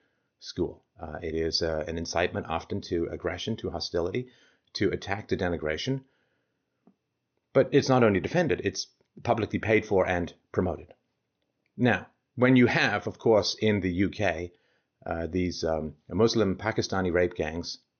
school. Uh, it is uh, an incitement often to aggression, to hostility, to attack, to denigration. But it's not only defended, it's publicly paid for and promoted. Now, when you have, of course, in the UK, uh, these um, Muslim Pakistani rape gangs